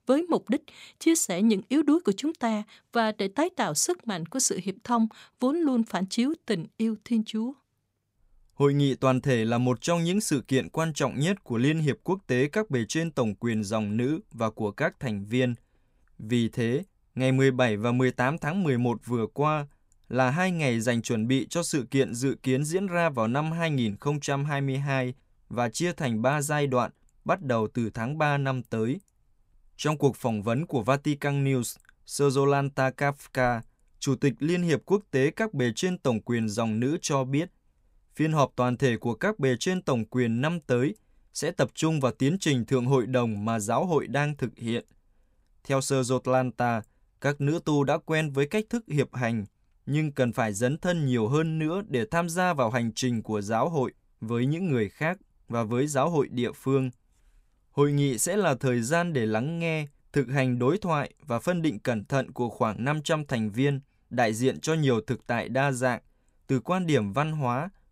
với mục đích chia sẻ những yếu đuối của chúng ta và để tái tạo sức mạnh của sự hiệp thông vốn luôn phản chiếu tình yêu thiên chúa. Hội nghị toàn thể là một trong những sự kiện quan trọng nhất của Liên hiệp quốc tế các bề trên tổng quyền dòng nữ và của các thành viên. Vì thế, ngày 17 và 18 tháng 11 vừa qua là hai ngày dành chuẩn bị cho sự kiện dự kiến diễn ra vào năm 2022 và chia thành ba giai đoạn bắt đầu từ tháng 3 năm tới. Trong cuộc phỏng vấn của Vatican News, Sơ Zolanta Kafka, Chủ tịch Liên hiệp quốc tế các bề trên tổng quyền dòng nữ cho biết, phiên họp toàn thể của các bề trên tổng quyền năm tới sẽ tập trung vào tiến trình thượng hội đồng mà giáo hội đang thực hiện. Theo sơ Atlanta các nữ tu đã quen với cách thức hiệp hành, nhưng cần phải dấn thân nhiều hơn nữa để tham gia vào hành trình của giáo hội với những người khác và với giáo hội địa phương. Hội nghị sẽ là thời gian để lắng nghe, thực hành đối thoại và phân định cẩn thận của khoảng 500 thành viên đại diện cho nhiều thực tại đa dạng, từ quan điểm văn hóa